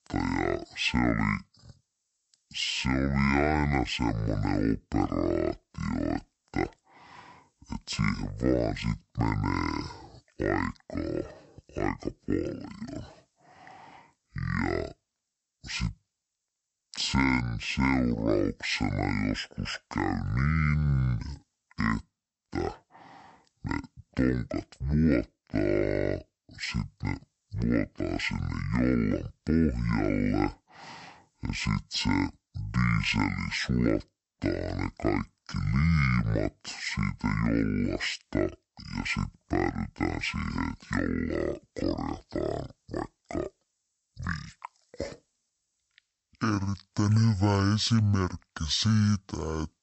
ja se oli, se oli aina semmoinen operaatio, että, että siihen vaan sitten menee aikaa aika paljon ja sitten sen seurauksena joskus käy niin, että ne tonkat vuotaa, sitten ne vuotaa sinne jollan pohjalle ja sitten se diiseli sulattaa ne kaikki liimat siitä jollasta ja sitten päädytään siihen, että jollaa korjataan vaikka viikko. Erittäin hyvä esimerkki siitä,